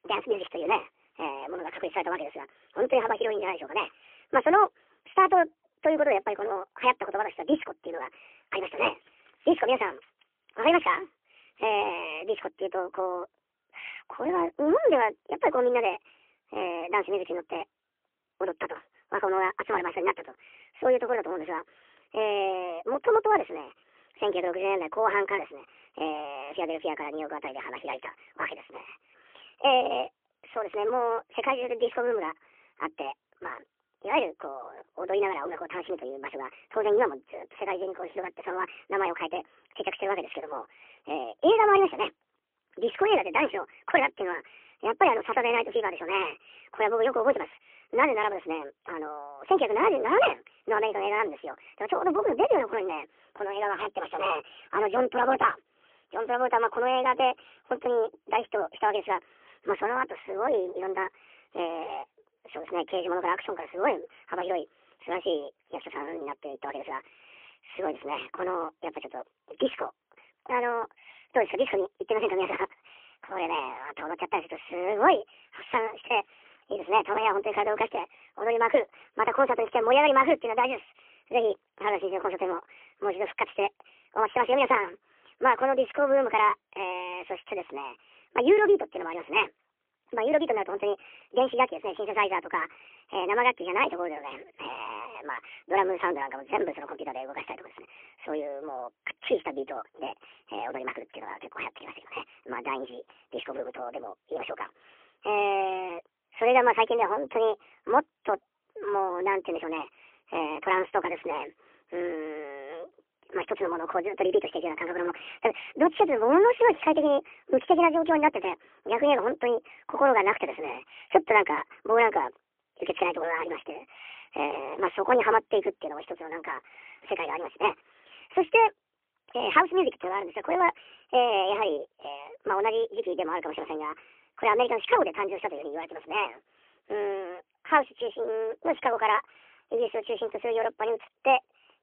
ダンスミュージックというね、えー、ものが確立されたわけですが本当に幅広いんじゃないでしょうかね。まあそのスタートということでやっぱりこの流行った言葉としてはディスコっていうのがありましたね。デディィススココ皆さんかかりますか、えー、ディスコってううとこうこれは日本ではやっぱりこうみんなで、えー、ダンスミュージックに乗って踊ったと若者が集まる場所になったとそういうところだと思うんですがもともとはですね1960年代後半からですね、えー、フィラデルフィアからニューヨークあたりで花開いたわけですね。えー、そうですねもう世界中でディスコブームがあってまあいわゆるこう踊りながら音楽を楽しむという場所が当然。今もずっと世界中にこう広がって、そのまま名前を変えて定着してるわけですけども、えー、映画もありましたね。ディスコ映画で何しろこれだっていうのは、やっぱりあのサタデーナイトフィーバーでしょうね。これは僕よく覚えてます。なぜならばですね。あの、1977年。ののアメリカの映画なんですよだからちょうど僕のデビューの頃にねこの映画が流行ってましたねあのジョン・トラボルタジョン・トラボルタはまあこの映画で本当に大ヒットしたわけですが、まあ、その後すごいいろんな、えー、そうですね刑事ものからアクションからすごい幅広い素晴らしい役者さんになっていったわけですがすごいですね。このやっっぱちょっとディスコあのどうですかディスコに行ってみませんか皆さんこれねまた踊っちゃったりするとすごい発散していいですねたまには本当に体を動かして踊りまくるまたコンサートに来て盛り上がりまくるっていうのは大事ですぜひ原田真嗣のコンサートにももう一度復活してお待ちしてますよ皆さんまあこのディスコブームから、えー、そしてですねまあ、ユーロビートっていうのもありますねまあ、ユーーロビートにになると本当に電子楽器ですねシンセサイザーとか、えー、生楽器じゃないところでのね、えー、まあドラムサウンドなんかも全部そのコンピューターで動かしたりとかですねそういうもうくっちりしたビートで、えー、踊りまくるっていうのが結構流行ってきましたけどねまあ第二次ディスコブームとでも言いましょうか、えー、それがまあ最近では本当にもっともう何て言うんでしょうねえー、トランスとかですねまあ一つのものをこうずっとリピートしていくような感覚のものだどっちかというとものすごい機械的に無機的な状況になってて逆に言えば本当に心がなくてですねちょっとなんか僕なんかは受け付けないところがありまして、えーまあ、そこにはまっていくっていうのも一つのなんか世界がありますねそしてハウスミュージックっていうのがあるんですがこれは、えー、やはり、えーまあ、同じ時期でもあるかもしれませんがこれはアメリカのシカゴで誕生したというふうに言われてますねうん。ハウス中心のシカゴからイギリスを中心とするヨーロッパに移って